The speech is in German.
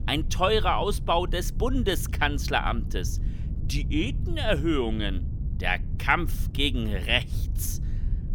ein teurer Ausbau des Bundeskanzleramtes, Diätenerhöhungen, der Kampf gegen Rechts.